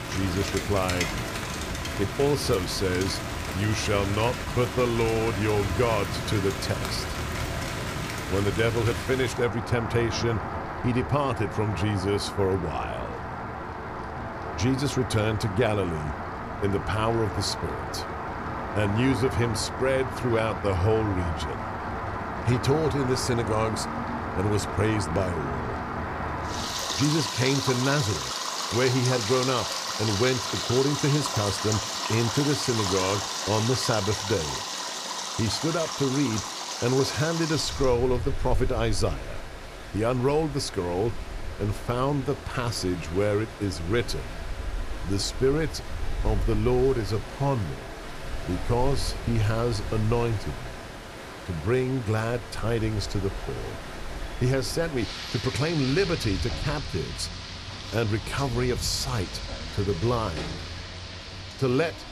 Jesus replied, It also says, You shall not put the Lord your God to the test. When the devil had finished every temptation, he departed from Jesus for a while. Jesus returned to Galilee in the power of the Spirit, and news of him spread throughout the whole region. He taught in the synagogues and was praised by all. Jesus came to Nazareth, where he had grown up, and went according to his custom into the synagogue on the Sabbath day. He stood up to read and was handed a scroll of the prophet Isaiah. He unrolled the scroll and found the passage where it is written, The Spirit of the Lord is upon me, because he has anointed me to bring glad tidings to the poor. He has sent me to proclaim liberty to captives and recovery of sight to the blind, to let